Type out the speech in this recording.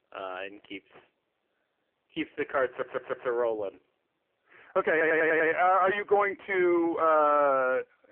uh and keeps keeps the carts a rolling. Okay. Are, are you going to?